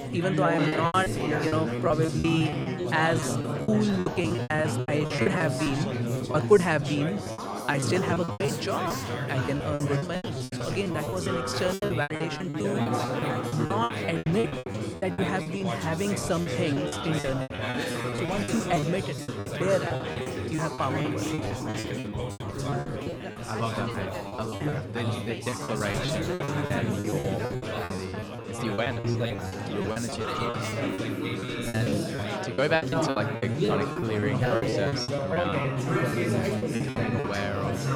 even though I am not you know probably as cool looking as i should have been or could have been i still have a great job i can earn good money so again that was an external validation to not admit that you have been having some things internally so once you admit it and declare it you have power over it mm. i love that mate i love that the, the declaration is then your opportunity it's the awareness through awareness you have choice yeah yeah and to go back into like the kind of clearing process around you know becoming aware of